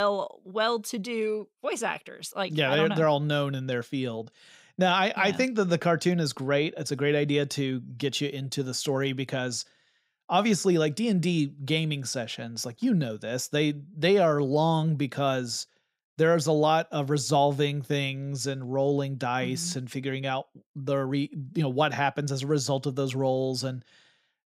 well- to do voice actors, like, yeah, I don't know. they're all known in their field now, i yeah. I think that the cartoon is great. It's a great idea to get you into the story because obviously, like d gaming sessions, like you know this, they they are long because there's a lot of resolving things and rolling dice mm-hmm. and figuring out the re you know what happens as a result of those roles. and,